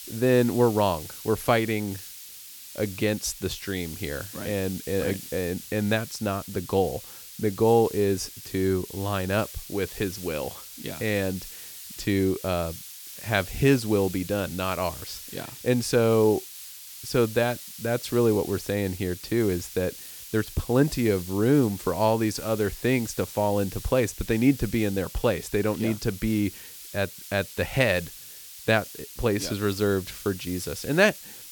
then we're wrong we're fighting against the stream here right. and and, right. and and that's not the goal the goal is to line up with his will yeah. and to uh, have his will be done not ours yeah and so so that that's really what we're saying here too is that there's plenty of room for all these other things to fall into place but they need to be in their place they don't need yeah. to be at at the head that place yeah. is reserved for Jesus. And that